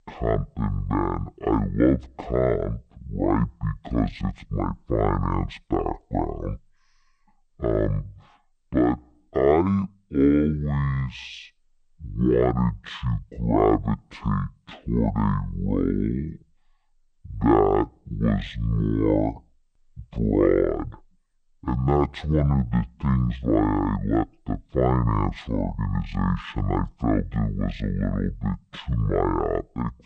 comp and ben i love comp right because it's my finance background um, but i always wanted to gravitate toward a role that was more broad and that's one of the things why i left the finance organization i felt it was a little bit too myopic